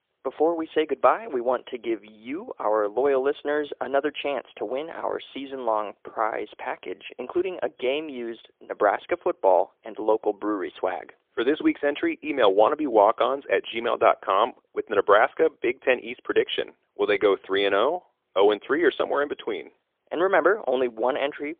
before we say goodbye we want to give you our loyal listeners another chance to win our season-long prize package including a game-used nebraska football and local brewery swag. For this week's entry, email wannabewalkons at gmail.com with the Nebraska Big Ten East prediction. Will they go 3 and 0, 0 and 3, or somewhere in between? And remember, only one entry